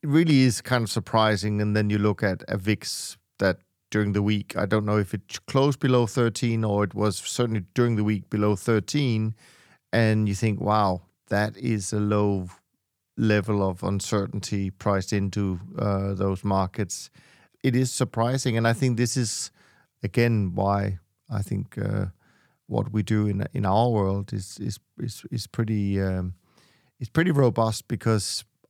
really is kind of surprising. And then you look at a VIX that during the week I don't know if it closed below 13 or it was certainly during the week below 13 and you think wow that is a low level of uncertainty priced into uh, those markets it is surprising and I think this is again why I think uh, what we do in in our world is is is, is pretty um, it's pretty robust because